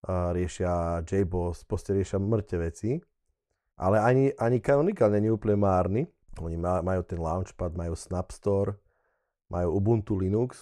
riešia JBoss, proste riešia mŕte veci. Ale ani, ani Canonical Canonical je úplne márny. Oni majú ten Launchpad, majú Snapstore, majú Ubuntu Linux,